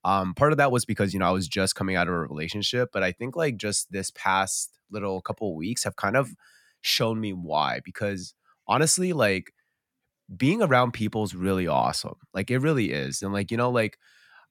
um part of that was because you know I was just coming out of a relationship but I think like just this past little couple of weeks have kind of shown me why because honestly like being around people is really awesome like it really is and like you know like